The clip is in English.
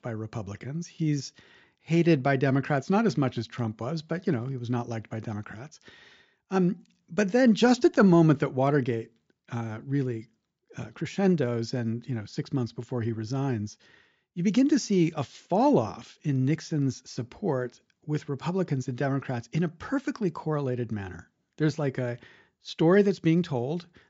by republicans. he's hated by democrats not as much as trump was, but, you know, he was not liked by democrats. Um, but then, just at the moment that Watergate uh, really uh, crescendos and you know six months before he resigns, you begin to see a fall off in Nixon's support with Republicans and Democrats in a perfectly correlated manner. There's like a story that's being told.